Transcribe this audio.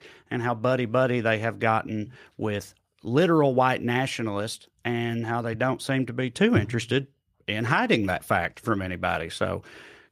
and how buddy-buddy they have gotten with literal white nationalists and how they don't seem to be too interested in hiding that fact from anybody. So,